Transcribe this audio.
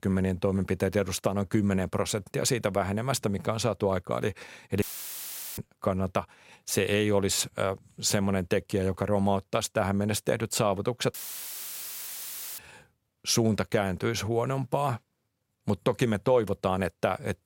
toimenpiteet edustaa noin 10 prosenttia siitä vähenemästä, mikä on saatu aikaan. Eli, eli Itämeren kannalta se ei olisi äh, semmoinen tekijä, joka romauttaisi tähän mennessä tehdyt saavutukset, suunta kääntyisi huonompaa. Mutta toki me toivotaan, että, että,